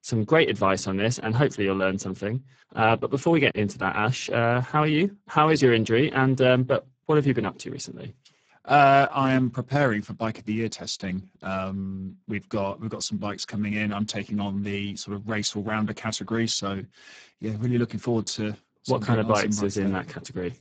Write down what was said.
some great advice on this and hopefully you'll learn something uh, but before we get into that ash uh, how are you how is your injury and um, but what have you been up to recently uh, i am preparing for bike of the year testing um, we've got we've got some bikes coming in i'm taking on the sort of race or rounder category so yeah really looking forward to what kind, kind of bikes awesome is bike in that category?